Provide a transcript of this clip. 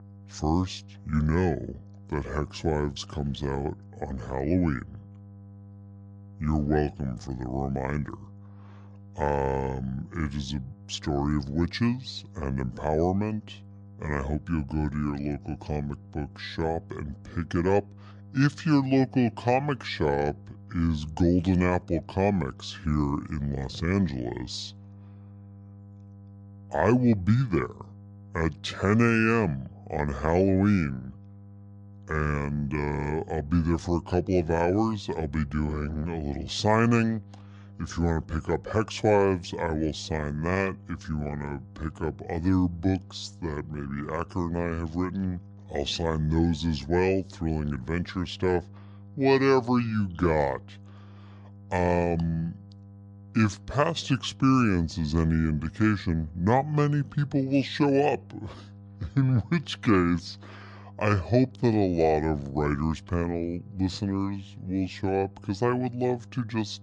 First, you know that Hexwives comes out on Halloween. You're welcome for the reminder. Um, it is a story of witches and empowerment. And I hope you'll go to your local comic book shop and pick it up. If your local comic shop is Golden Apple Comics here in Los Angeles, I will be there at 10 a.m. on Halloween. And uh, I'll be there for a couple of hours. I'll be doing a little signing if you want to pick up hexwives i will sign that if you want to pick up other books that maybe acker and i have written i'll sign those as well thrilling adventure stuff whatever you got um, if past experience is any indication not many people will show up in which case i hope that a lot of writers panel listeners will show up because i would love to just